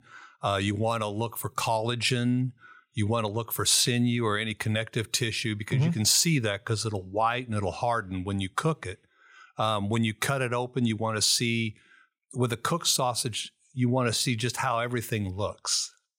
Uh, you want to look for collagen. You want to look for sinew or any connective tissue because mm-hmm. you can see that because it'll whiten, and it'll harden when you cook it. Um, when you cut it open, you want to see. With a cooked sausage, you want to see just how everything looks.